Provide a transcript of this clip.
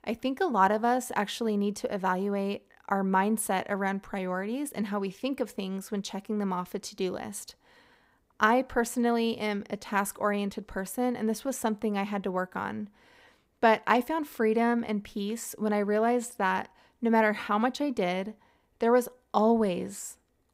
I think a lot of us actually need to evaluate. Our mindset around priorities and how we think of things when checking them off a to do list. I personally am a task oriented person, and this was something I had to work on. But I found freedom and peace when I realized that no matter how much I did, there was always,